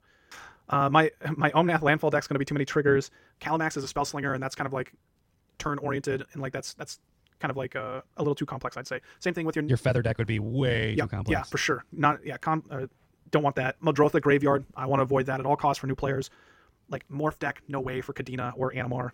uh, my my omnath landfall deck's going to be too many triggers Calamax is a spell slinger and that's kind of like turn oriented and like that's that's kind of like uh a little too complex I'd say. Same thing with your your feather deck would be way yep. too complex. Yeah, for sure. Not yeah, con uh, don't want that. Maldrotha graveyard, I want to avoid that at all costs for new players. Like morph deck, no way for Kadena or Animar.